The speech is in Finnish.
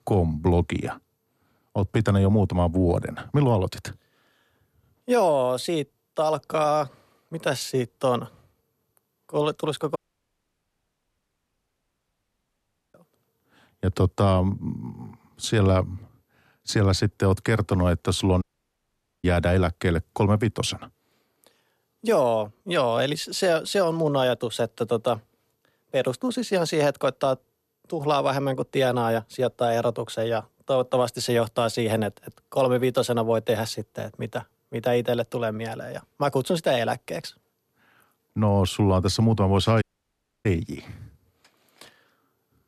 Olet pitänyt jo muutaman vuoden. Milloin aloitit? Joo, siitä alkaa, mitä siitä on, tulisiko kohta piirtein joo. Ja tota, siellä, siellä sitten olet kertonut, että sulla on jäädä eläkkeelle kolme vitosena. Joo, joo. Eli se, se, on mun ajatus, että tota, perustuu siis ihan siihen, että koittaa tuhlaa vähemmän kuin tienaa ja sijoittaa erotuksen. Ja toivottavasti se johtaa siihen, että, että kolme viitosena voi tehdä sitten, että mitä, mitä itselle tulee mieleen. Ja mä kutsun sitä eläkkeeksi. No, sulla on tässä muutama vuosi aikaa. TJ?